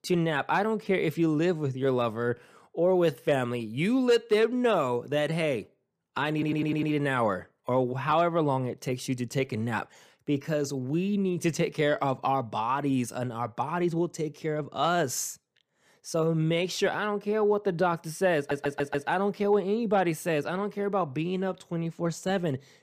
to nap. I don't care if you live with your lover or with family, you let them know that, hey, I need an hour or however long it takes you to take a nap because we need to take care of our bodies and our bodies will take care of us. So make sure I don't care what the doctor says, I don't care what anybody says, I don't care about being up 24 7.